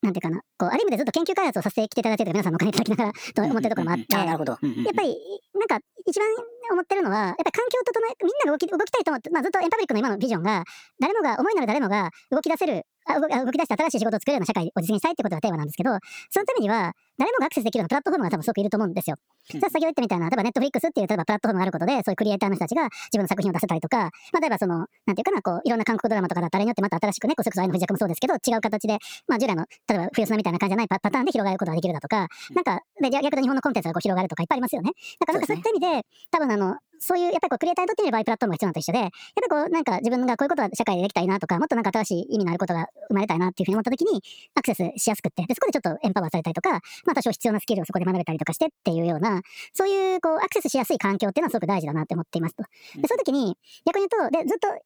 なんていうかなこうある意味でずっと研究開発をさせてきていただいているとか皆さんのお金いただきながらと思っているところもあってやっぱりなんか一番思ってるのはやっぱり環境を整えみんなが動き動きたいと思って、まあ、ずっとエンパブリックの今のビジョンが誰もが思いのある誰もが動き出せる動,動き出して新しい仕事を作るような社会を実現したいっていうことがテーマなんですけどそのためには誰もがアクセスできるようなプラットフォームが多分すごくいると思うんですよ。うん、先ほど言ってみたいな例えば Netflix っていう例えばプラットフォームがあることでそういうクリエイターの人たちが自分の作品を出せたりとか、まあ、例えばそのなんていうかなこういろんな韓国ドラマとかだとあれによってまた新しくねこうそこそあやの不時着もそうですけど違う形でまあ従来の例えば冬砂みたいな感じじゃないパターンで広がることができるだとかなんかで逆に日本のコンテンツがこう広がるとかいっぱいありますよね。か,かそういった意味で多分あのそういうやっぱりこうクリエイターにとってみればアイプラットフォームが必要なのと一緒でやっぱりこうなんか自分がこういうことは社会でできたらいいなとかもっとなんか新しい意味のあることが生まれたいなっていうふうに思ったときに。アクセスしやすくって。で、そこでちょっとエンパワーされたりとか、まあ多少必要なスキルをそこで学べたりとかしてっていうような、そういう、こう、アクセスしやすい環境っていうのはすごく大事だなって思っていますと。うん、で、そういう時に、逆に言うと、で、ずっと